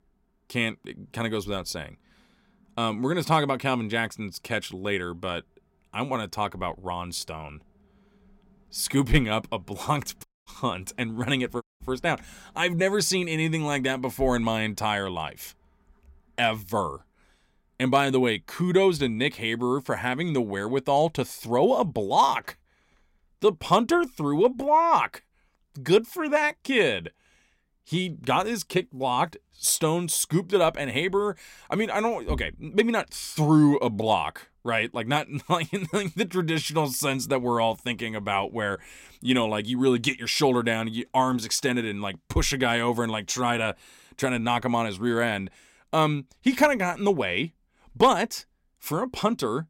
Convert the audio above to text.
Can't. It kind of goes without saying. Um, we're going to talk about Calvin Jackson's catch later, but I want to talk about Ron Stone. Scooping up a blocked punt and running it for first down. I've never seen anything like that before in my entire life. Ever. And by the way, kudos to Nick Haber for having the wherewithal to throw a block. The punter threw a block. Good for that kid. He got his kick blocked. Stone scooped it up, and Haber—I mean, I don't—okay, maybe not through a block, right? Like not like the traditional sense that we're all thinking about, where you know, like you really get your shoulder down, your arms extended, and like push a guy over and like try to try to knock him on his rear end. Um, he kind of got in the way, but for a punter,